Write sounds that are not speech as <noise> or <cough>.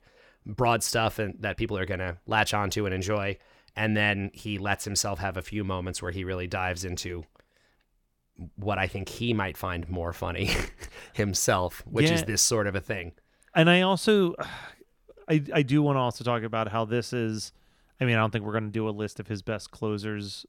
broad stuff and that people are gonna latch onto and enjoy. And then he lets himself have a few moments where he really dives into what I think he might find more funny <laughs> himself, which yeah. is this sort of a thing, and I also, I I do want to also talk about how this is. I mean, I don't think we're going to do a list of his best closers,